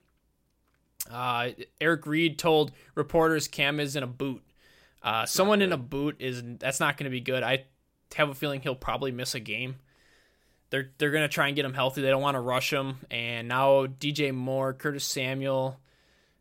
Uh, Eric Reed told reporters Cam is in a boot. Uh, someone in a boot is that's not going to be good. I have a feeling he'll probably miss a game. They're they're going to try and get him healthy. They don't want to rush him. And now DJ Moore, Curtis Samuel,